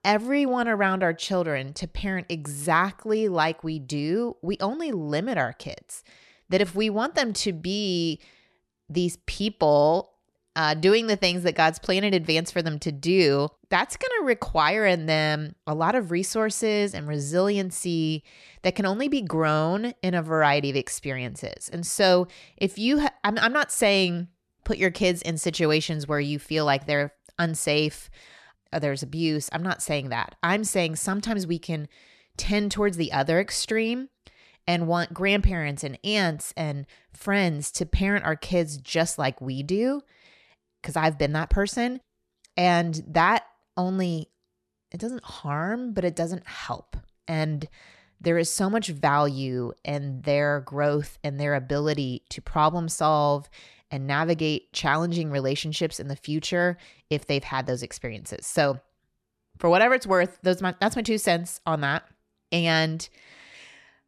everyone around our children to parent exactly like we do, we only limit our kids. That if we want them to be these people. Uh, doing the things that God's planned in advance for them to do, that's gonna require in them a lot of resources and resiliency that can only be grown in a variety of experiences. And so, if you, ha- I'm, I'm not saying put your kids in situations where you feel like they're unsafe, or there's abuse. I'm not saying that. I'm saying sometimes we can tend towards the other extreme and want grandparents and aunts and friends to parent our kids just like we do because I've been that person and that only it doesn't harm but it doesn't help and there is so much value in their growth and their ability to problem solve and navigate challenging relationships in the future if they've had those experiences so for whatever it's worth those my, that's my two cents on that and